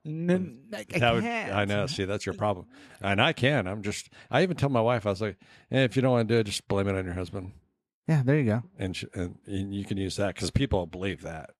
no. N- I, can't. I know. See, that's your problem. And I can. I'm just. I even tell my wife. I was like, eh, if you don't want to do it, just blame it on your husband. Yeah, there you go, and sh- and you can use that because people believe that.